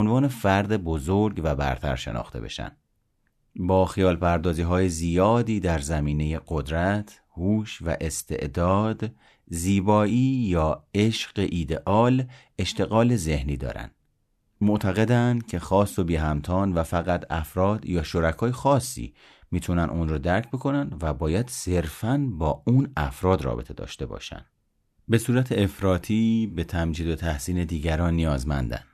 عنوان فرد بزرگ و برتر شناخته بشن با خیال پردازی های زیادی در زمینه قدرت، هوش و استعداد زیبایی یا عشق ایدئال اشتغال ذهنی دارند. معتقدند که خاص و بیهمتان و فقط افراد یا شرکای خاصی میتونن اون رو درک بکنن و باید صرفاً با اون افراد رابطه داشته باشن. به صورت افراتی به تمجید و تحسین دیگران نیازمندند